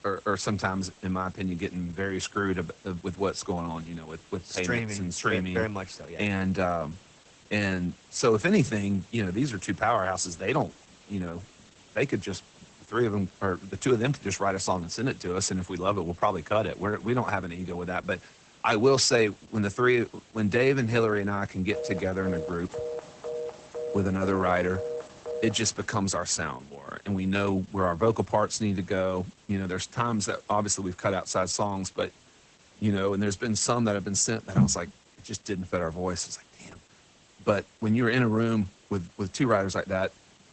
or, or sometimes, in my opinion, getting very screwed with what's going on, you know, with with payments streaming. and streaming. Very, very much so, yeah. And, um, and so, if anything, you know, these are two powerhouses. They don't, you know, they could just, the three of them, or the two of them could just write a song and send it to us. And if we love it, we'll probably cut it. We're, we don't have an ego with that. But I will say, when the three, when Dave and Hillary and I can get together in a group with another writer, it just becomes our sound more, and we know where our vocal parts need to go. You know, there's times that obviously we've cut outside songs, but you know, and there's been some that have been sent that I was like, it just didn't fit our voice. I was like, damn. But when you're in a room with with two writers like that,